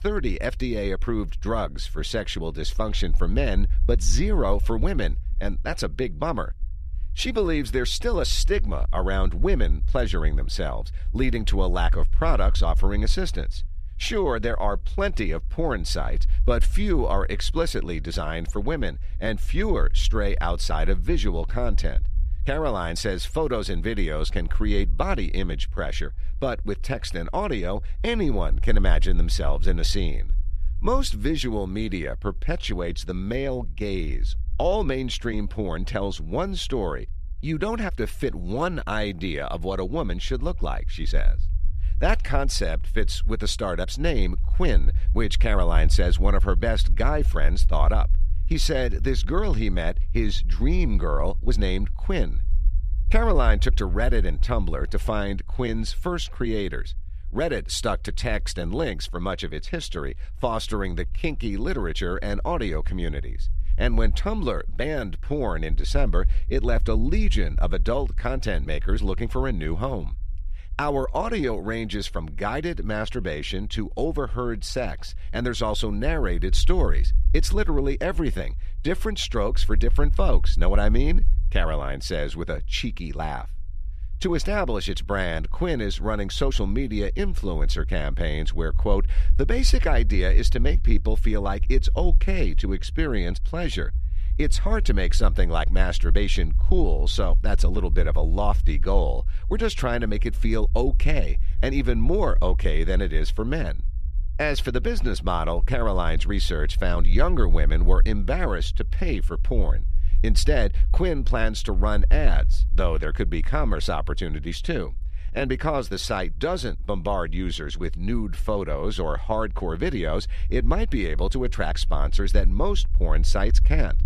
30 FDA approved drugs for sexual dysfunction for men, but zero for women, and that's a big bummer. She believes there's still a stigma around women pleasuring themselves, leading to a lack of products offering assistance. Sure, there are plenty of porn sites, but few are explicitly designed for women, and fewer stray outside of visual content. Caroline says photos and videos can create body image pressure, but with text and audio, anyone can imagine themselves in a scene. Most visual media perpetuates the male gaze. All mainstream porn tells one story. You don't have to fit one idea of what a woman should look like, she says. That concept fits with the startup's name, Quinn, which Caroline says one of her best guy friends thought up. He said this girl he met, his dream girl, was named Quinn. Caroline took to Reddit and Tumblr to find Quinn's first creators. Reddit stuck to text and links for much of its history, fostering the kinky literature and audio communities. And when Tumblr banned porn in December, it left a legion of adult content makers looking for a new home. Our audio ranges from guided masturbation to overheard sex, and there's also narrated stories. It's literally everything, different strokes for different folks. Know what I mean? Caroline says with a cheeky laugh. To establish its brand, Quinn is running social media influencer campaigns where, quote, the basic idea is to make people feel like it's okay to experience pleasure. It's hard to make something like masturbation cool, so that's a little bit of a lofty goal. We're just trying to make it feel okay, and even more okay than it is for men. As for the business model, Caroline's research found younger women were embarrassed to pay for porn. Instead, Quinn plans to run ads, though there could be commerce opportunities too. And because the site doesn't bombard users with nude photos or hardcore videos, it might be able to attract sponsors that most porn sites can't.